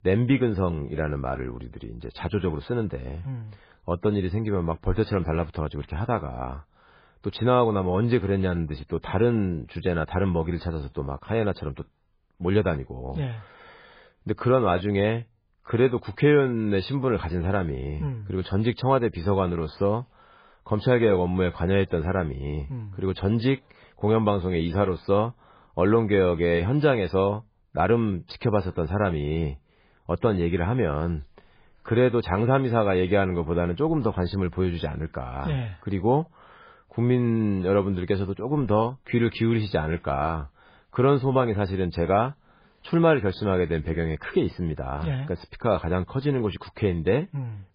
냄비근성이라는 말을 우리들이 이제 자조적으로 쓰는데 음. 어떤 일이 생기면 막 벌떼처럼 달라붙어가지고 이렇게 하다가 또지나가고 나면 언제 그랬냐는 듯이 또 다른 주제나 다른 먹이를 찾아서 또막 하이에나처럼 또 몰려다니고. 그런데 네. 그런 와중에 그래도 국회의원의 신분을 가진 사람이 음. 그리고 전직 청와대 비서관으로서 검찰개혁 업무에 관여했던 사람이 음. 그리고 전직 공연방송의 이사로서 언론 개혁의 현장에서 나름 지켜봤었던 사람이 어떤 얘기를 하면 그래도 장사 미사가 얘기하는 것보다는 조금 더 관심을 보여주지 않을까 네. 그리고 국민 여러분들께서도 조금 더 귀를 기울이시지 않을까 그런 소망이 사실은 제가 출마를 결심하게 된 배경에 크게 있습니다 네. 그러니까 스피커가 가장 커지는 곳이 국회인데 음.